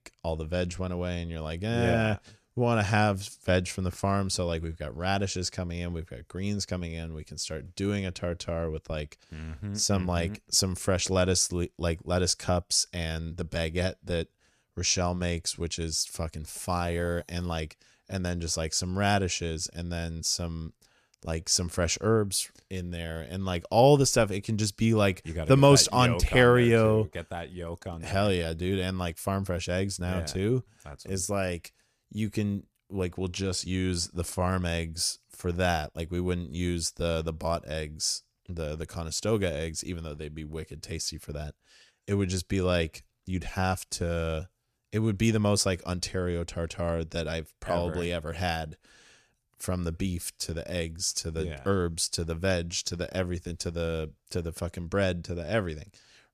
all the veg went away, and you're like, eh, yeah, we want to have veg from the farm. So like we've got radishes coming in, we've got greens coming in, we can start doing a tartar with like mm-hmm, some mm-hmm. like some fresh lettuce, like lettuce cups, and the baguette that Rochelle makes, which is fucking fire, and like and then just like some radishes and then some like some fresh herbs in there and like all the stuff it can just be like you the most ontario on get that yolk on hell there. yeah dude and like farm fresh eggs now yeah, too that's it's me. like you can like we'll just use the farm eggs for that like we wouldn't use the the bought eggs the the conestoga eggs even though they'd be wicked tasty for that it would just be like you'd have to it would be the most like Ontario tartar that I've probably ever. ever had, from the beef to the eggs to the yeah. herbs to the veg to the everything to the to the fucking bread to the everything,